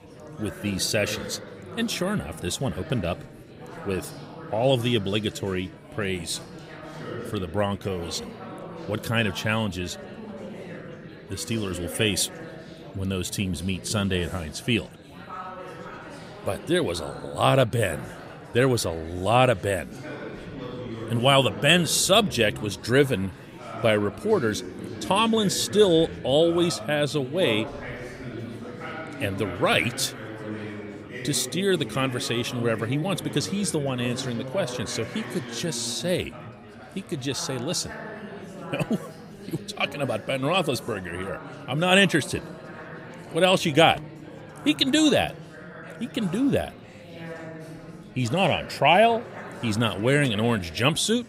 with these sessions. And sure enough, this one opened up with all of the obligatory praise for the Broncos and what kind of challenges the Steelers will face when those teams meet Sunday at Heinz Field. But there was a lot of Ben. There was a lot of Ben. And while the Ben subject was driven by reporters, Tomlin still always has a way and the right to steer the conversation wherever he wants because he's the one answering the questions. So he could just say, he could just say, listen, you know, you were talking about Ben Roethlisberger here. I'm not interested. What else you got? He can do that. He can do that. He's not on trial. He's not wearing an orange jumpsuit.